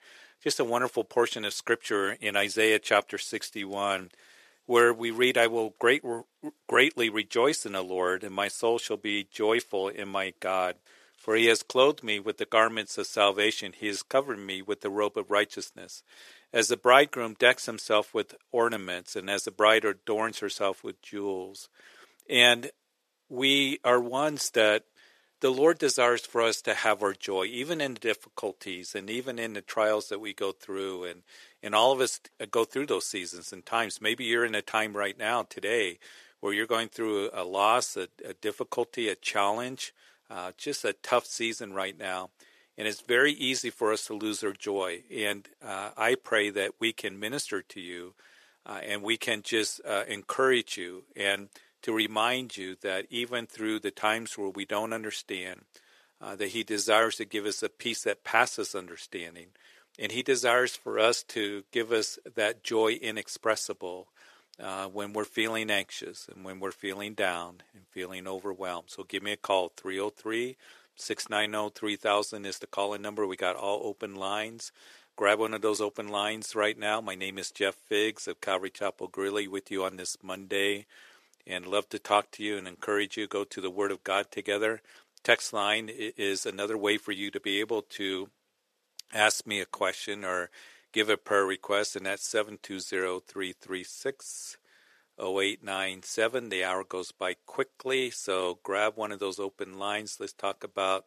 just a wonderful portion of scripture in Isaiah chapter 61, where we read, I will great, greatly rejoice in the Lord, and my soul shall be joyful in my God for he has clothed me with the garments of salvation he has covered me with the robe of righteousness as the bridegroom decks himself with ornaments and as the bride adorns herself with jewels and we are ones that the lord desires for us to have our joy even in the difficulties and even in the trials that we go through and and all of us go through those seasons and times maybe you're in a time right now today where you're going through a loss a, a difficulty a challenge. Uh, just a tough season right now and it's very easy for us to lose our joy and uh, i pray that we can minister to you uh, and we can just uh, encourage you and to remind you that even through the times where we don't understand uh, that he desires to give us a peace that passes understanding and he desires for us to give us that joy inexpressible uh, when we're feeling anxious and when we're feeling down and feeling overwhelmed. So give me a call. 303 690 3000 is the call number. We got all open lines. Grab one of those open lines right now. My name is Jeff Figs of Calvary Chapel Greeley with you on this Monday and love to talk to you and encourage you. Go to the Word of God together. Text line is another way for you to be able to ask me a question or Give a prayer request and that's seven two zero three three six, o eight nine seven. The hour goes by quickly, so grab one of those open lines. Let's talk about